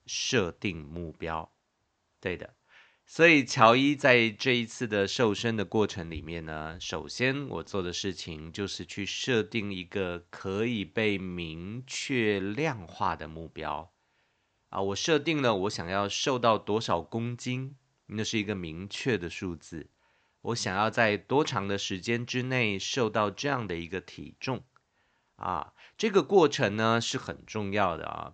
设定目标，对的。所以乔伊在这一次的瘦身的过程里面呢，首先我做的事情就是去设定一个可以被明确量化的目标。啊，我设定了我想要瘦到多少公斤，那是一个明确的数字。我想要在多长的时间之内瘦到这样的一个体重。啊，这个过程呢是很重要的啊